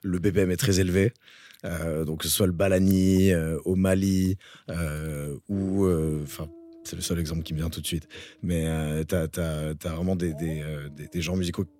le BPM est très élevé. Euh, donc, que ce soit le Balani, euh, au Mali, euh, ou. Enfin, euh, c'est le seul exemple qui me vient tout de suite. Mais euh, tu as vraiment des, des, des, des genres musicaux